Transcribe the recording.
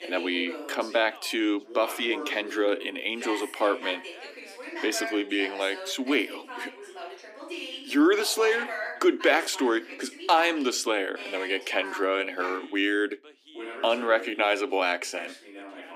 And then we come back to Buffy and Kendra in Angel's apartment basically being like, So wait, you're the slayer? Good backstory, because I'm the slayer. And then we get Kendra and her weird, unrecognizable accent.